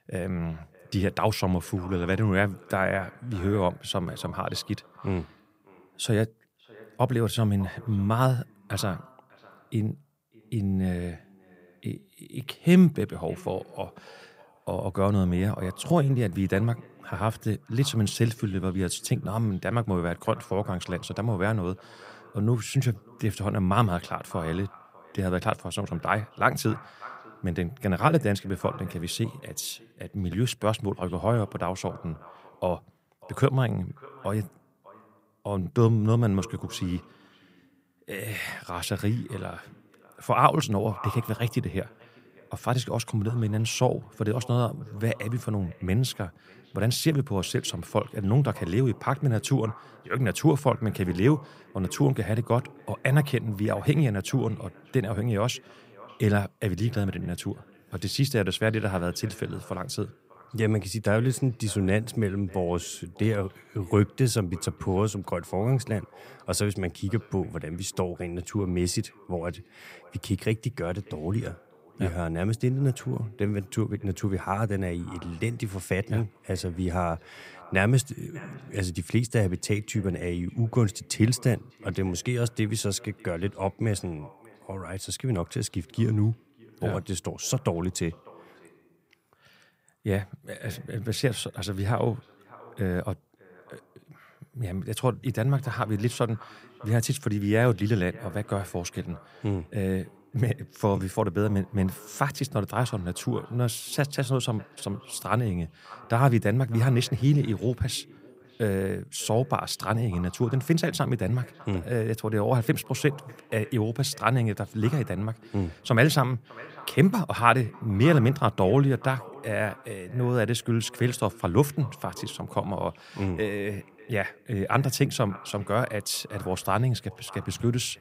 øhm, de her dagsommerfugle, eller hvad det nu er, der er, vi hører om, som, som har det skidt. Mm. Så jeg oplever det som en meget, altså en, en, en, øh, en kæmpe behov for at og, og gøre noget mere, og jeg tror egentlig, at vi i Danmark har haft det lidt som en selvfølgelig, hvor vi har tænkt, men Danmark må jo være et grønt foregangsland, så der må jo være noget og nu synes jeg, det efterhånden er meget, meget klart for alle. Det har været klart for os som dig lang tid. Men den generelle danske befolkning kan vi se, at, at miljøspørgsmål rykker højere på dagsordenen. Og bekymringen, og, og, noget, man måske kunne sige, raserie raseri eller forarvelsen over, det kan ikke være rigtigt det her. Og faktisk også kombineret med en anden sorg, for det er også noget af, hvad er vi for nogle mennesker? Hvordan ser vi på os selv som folk? Er det nogen, der kan leve i pagt med naturen? Vi er jo ikke naturfolk, men kan vi leve, hvor naturen kan have det godt og anerkende, at vi er afhængige af naturen, og den er afhængig af os? Eller er vi ligeglade med den natur? Og det sidste er desværre det, der har været tilfældet for lang tid. Ja, man kan sige, at der er jo lidt sådan en dissonans mellem vores der rygte, som vi tager på os som grønt forgangsland, og så hvis man kigger på, hvordan vi står rent naturmæssigt, hvor at vi kan ikke rigtig gøre det dårligere. Ja. Vi har nærmest inden natur. Den natur, vi, natur, vi har, den er i elendig forfatning. Ja. Altså vi har nærmest, øh, altså de fleste af habitattyperne er i ugunstig tilstand, og det er måske også det, vi så skal gøre lidt op med, sådan, Alright, så skal vi nok til at skifte gear nu, ja. hvor det står så dårligt til. Ja, altså, altså, altså vi har jo, øh, og, øh, ja, jeg tror, at i Danmark, der har vi lidt sådan, vi har tit, fordi vi er jo et lille land, og hvad gør forskellen? Mm. Øh, med, for at vi får det bedre, men, men faktisk, når det drejer sig om natur, når, tager sådan noget som, som strandinge, der har vi i Danmark, vi har næsten hele Europas øh, sårbare strandinge i natur. Den findes alt sammen i Danmark. Mm. Jeg tror, det er over 90 procent af Europas strandinge, der ligger i Danmark, mm. som alle sammen kæmper og har det mere eller mindre dårligt, og der er øh, noget af det skyldes kvælstof fra luften faktisk, som kommer, og mm. øh, ja, øh, andre ting, som, som gør, at, at vores strandinge skal, skal beskyttes